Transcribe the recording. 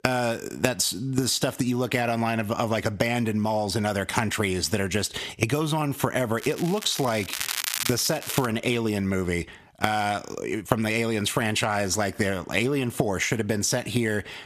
Uh, that's the stuff that you look at online of, of like abandoned malls in other countries that are just it goes on forever. It looks like the set for an alien movie uh, from the aliens franchise, like the Alien Four should have been set here,